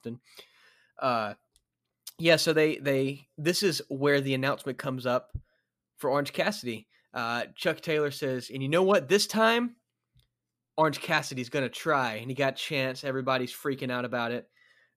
Uh, yeah, so they they this is where the announcement comes up for Orange Cassidy. Uh, Chuck Taylor says, and you know what? This time. Orange Cassidy's gonna try and he got chance. Everybody's freaking out about it.